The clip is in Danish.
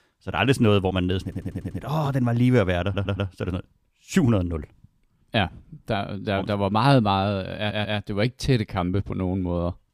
Så der er aldrig sådan noget, hvor man ned, sådan åh, oh, den var lige ved at være der, så er det sådan noget, 700-0. Ja, der, der, der var meget, meget, ja, det var ikke tætte kampe på nogen måder.